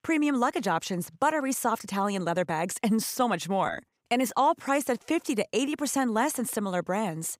premium luggage options, buttery soft Italian leather bags, and so much more. And is all priced at 50 to 80 percent less than similar brands.